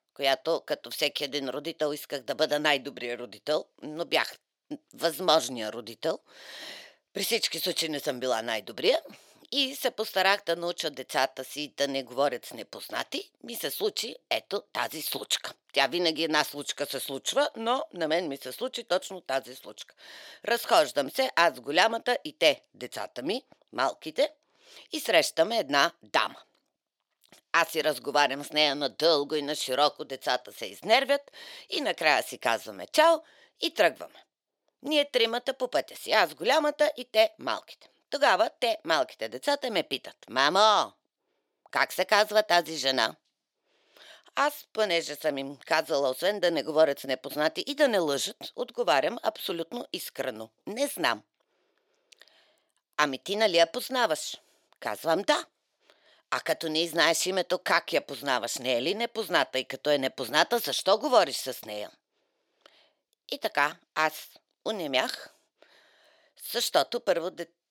която, като всеки един родител, исках да бъда най-добрия родител, но бях възможния родител. При всички случаи не съм била най-добрия. И се постарах да науча децата си да не говорят с непознати. Ми се случи ето тази случка. Тя винаги една случка се случва, но на мен ми се случи точно тази случка. Разхождам се, аз, голямата и те, децата ми, малките, и срещаме една дама. Аз си разговарям с нея на дълго и на широко, децата се изнервят и накрая си казваме чао и тръгваме. Ние тримата по пътя си, аз голямата и те малките. Тогава те малките децата ме питат: Мамо! Как се казва тази жена? Аз, понеже съм им казала, освен да не говорят с непознати и да не лъжат, отговарям абсолютно искрено. Не знам. Ами ти нали я познаваш? Казвам да. А като не знаеш името, как я познаваш? Не е ли непозната? И като е непозната, защо говориш с нея? И така, аз унимях, защото първо